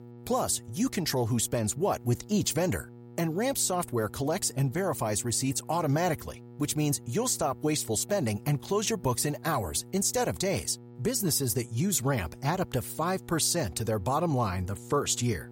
plus you control who spends what with each vendor and ramp's software collects and verifies receipts automatically which means you'll stop wasteful spending and close your books in hours instead of days businesses that use ramp add up to 5% to their bottom line the first year